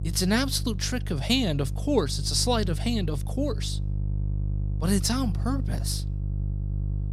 It's an absolute trick of hand, of course. It's a sleight of hand, of course. But it's on purpose.